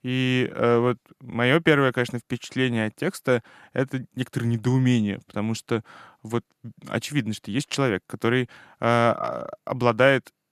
И э, вот мое первое, конечно, впечатление от текста – это некоторое недоумение, потому что вот очевидно, что есть человек, который э, обладает